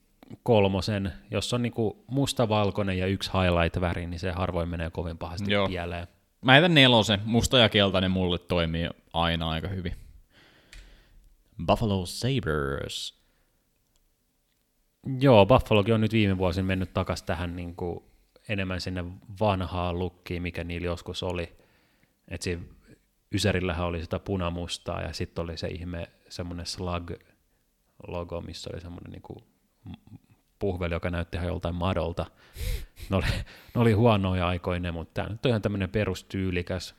kolmosen, jos on niinku musta valkoinen ja yksi highlight väri, niin se harvoin menee kovin pahasti Joo. Pieleen. Mä etän nelosen, musta ja keltainen mulle toimii aina aika hyvin. Buffalo Sabers. Joo, Buffalo on nyt viime vuosin mennyt takaisin tähän niin kuin enemmän sinne vanhaa lukkiin, mikä niillä joskus oli. Että si- oli sitä punamustaa, ja sitten oli se ihme semmoinen slug logo, missä oli semmonen niin puhveli, joka näytti ihan joltain madolta. Ne oli, ne oli huonoja aikoina, mutta tämä nyt on ihan tämmöinen perustyylikäs.